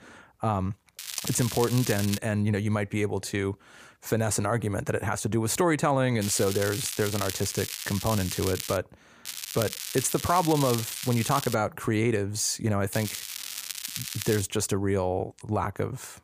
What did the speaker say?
um, it's important. And, and, you know, you might be able to finesse an argument that it has to do with storytelling. And so there's, there's an artistic component to it. But, but it's the problem of when you talk about creatives, you know, I think there's just a real lack of